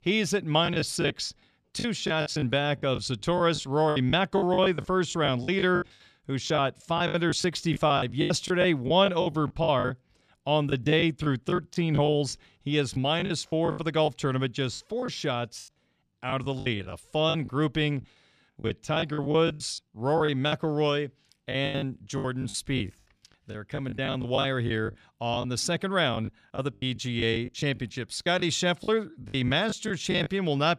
He's at minus six. Two shots in back of Zatoris. Rory McElroy, the first round leader, who shot 565 yesterday, one over par on the day through 13 holes. He is minus four for the golf tournament, just four shots out of the lead. A fun grouping with Tiger Woods, Rory McElroy, and Jordan Spieth. They're coming down the wire here on the second round of the PGA Championship. Scotty Scheffler, the Master Champion, will not